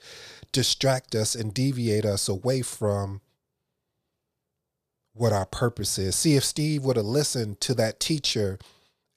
distract us, and deviate us away from what our purpose is. See, if Steve would have listened to that teacher